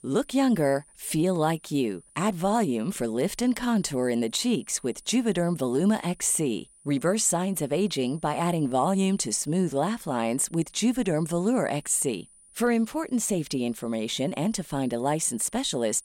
Look younger, feel like you. Add volume for lift and contour in the cheeks with Juvederm Voluma XC. Reverse signs of aging by adding volume to smooth laugh lines with Juvederm Volure XC. For important safety information and to find a licensed specialist,